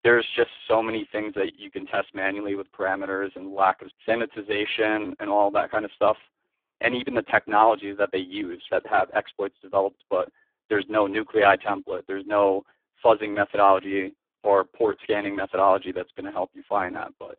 there's just so many things that you can test manually with parameters and lack of sanitization and all that kind of stuff and even the technologies that they use that have exploits developed but there's no nuclei template there's no fuzzing methodology or port scanning methodology that's going to help you find that, but